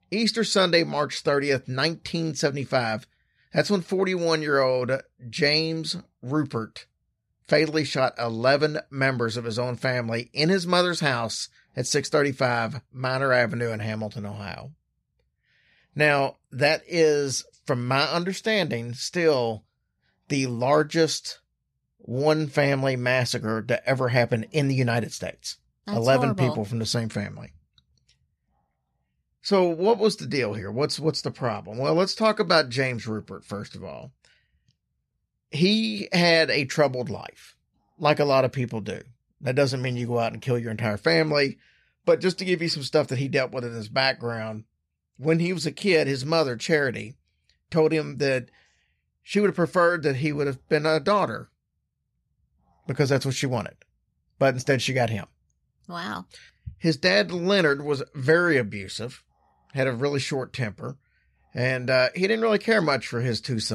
Easter Sunday, March 30th, 1975. That's when 41 year old James Rupert fatally shot 11 members of his own family in his mother's house at 635 Minor Avenue in Hamilton, Ohio. Now, that is, from my understanding, still the largest one family massacre to ever happen in the United States. That's 11 horrible. people from the same family. So, what was the deal here? What's, what's the problem? Well, let's talk about James Rupert, first of all. He had a troubled life, like a lot of people do. That doesn't mean you go out and kill your entire family. But just to give you some stuff that he dealt with in his background, when he was a kid, his mother, Charity, told him that she would have preferred that he would have been a daughter. Because that's what she wanted. But instead, she got him. Wow. His dad, Leonard, was very abusive, had a really short temper, and, uh, he didn't really care much for his two